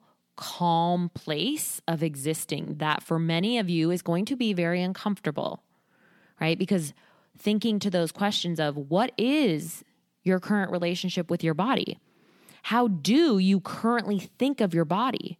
Calm place of existing that for many of you is going to be very uncomfortable, right? Because thinking to those questions of what is your current relationship with your body? How do you currently think of your body?